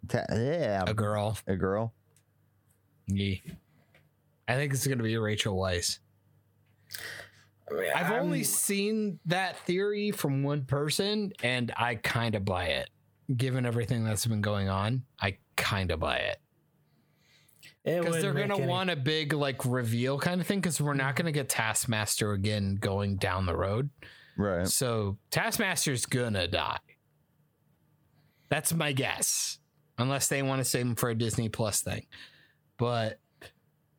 Ta- yeah, I'm, a girl. A girl. Yeah. I think it's going to be Rachel Weiss. I mean, I've I'm, only seen that theory from one person, and I kind of buy it. Given everything that's been going on, I kind of buy it. Because they're gonna any. want a big like reveal kind of thing, because we're mm-hmm. not gonna get Taskmaster again going down the road. Right. So Taskmaster's gonna die. That's my guess. Unless they want to save him for a Disney Plus thing. But